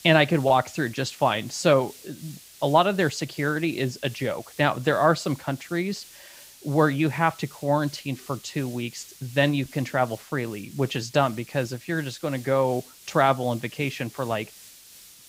And I could walk through just fine. So, a lot of their security is a joke. Now, there are some countries where you have to quarantine for two weeks, then you can travel freely, which is dumb because if you're just going to go travel and vacation for like,